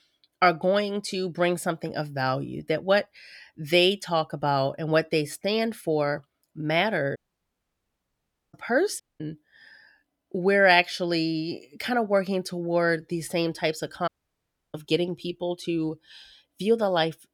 are going to bring something of value that what they talk about and what they stand for matters a person we're actually kind of working toward these same types of common of getting people to view the life